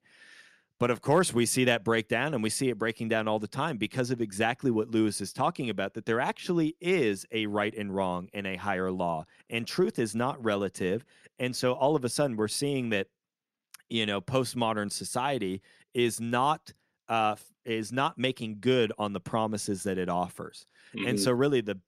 But of course, we see that breakdown, and we see it breaking down all the time because of exactly what Lewis is talking about—that there actually is a right and wrong in a higher law, and truth is not relative. And so, all of a sudden, we're seeing that you know, postmodern society is not uh, is not making good on the promises that it offers. Mm-hmm. And so, really, the